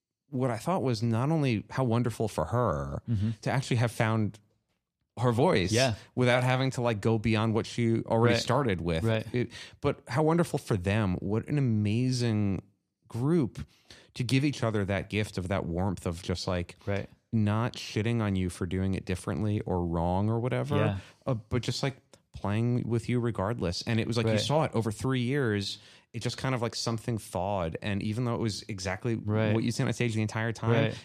what I thought was not only how wonderful for her mm-hmm. to actually have found her voice yeah. without having to like go beyond what she already right. started with. Right. It, but how wonderful for them. What an amazing group to give each other that gift of that warmth of just like, right. not shitting on you for doing it differently or wrong or whatever. Yeah. But just like, Playing with you, regardless, and it was like right. you saw it over three years. It just kind of like something thawed, and even though it was exactly right. what you said on stage the entire time,